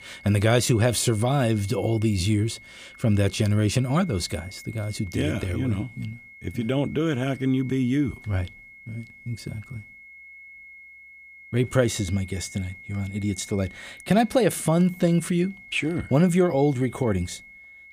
and the guys who have survived all these years from that generation are those guys the guys who did yeah, it there know. You know. if you don't do it how can you be you Right. right exactly Ray Price is my guest tonight. You're on Idiots' Delight. Can I play a fun thing for you? Sure. One of your old recordings